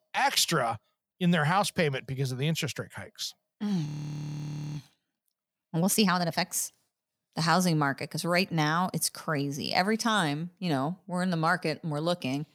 extra in their house payment because of the interest rate hikes." Mm. And we'll see how that affects. The housing market because right now it's crazy every time you know we're in the market and we're looking